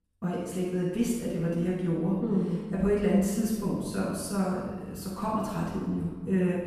og jeg slet ikke været vidst, at det var det, jeg gjorde. Mm. At på et eller andet tidspunkt, så, så, så kommer trætheden jo.